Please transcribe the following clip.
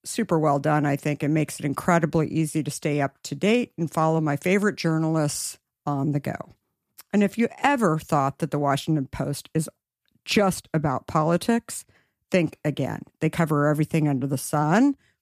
Super well done. I think it makes it incredibly easy to stay up to date and follow my favorite journalists on the go. And if you ever thought that the Washington Post is just about politics, think again. They cover everything under the sun,